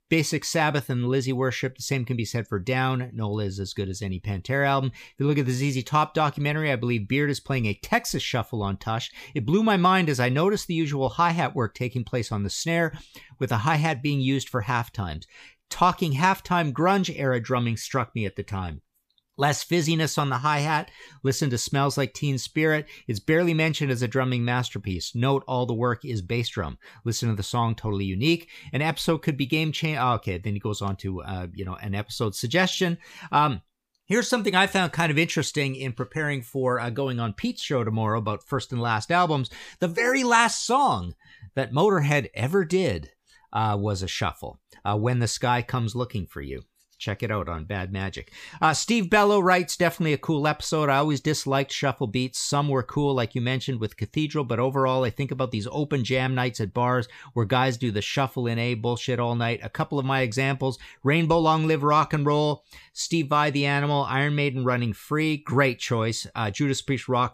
Basic Sabbath and Lizzie Worship. The same can be said for Down. No Liz is as good as any Pantera album. If you look at the ZZ Top documentary, I believe Beard is playing a Texas shuffle on Tush. It blew my mind as I noticed the usual hi hat work taking place on the snare, with a hi hat being used for times. Talking half time grunge era drumming struck me at the time. Less fizziness on the hi-hat. Listen to Smells Like Teen Spirit. It's barely mentioned as a drumming masterpiece. Note all the work is bass drum. Listen to the song, Totally Unique. An episode could be game changer. Oh, okay, then he goes on to, uh, you know, an episode suggestion. Um, here's something I found kind of interesting in preparing for uh, going on Pete's show tomorrow about first and last albums. The very last song that Motorhead ever did uh, was a shuffle, uh, When the Sky Comes Looking for You check it out on bad magic uh, steve bello writes definitely a cool episode i always disliked shuffle beats some were cool like you mentioned with cathedral but overall i think about these open jam nights at bars where guys do the shuffle in a bullshit all night a couple of my examples rainbow long live rock and roll steve vai the animal iron maiden running free great choice uh, judas priest rock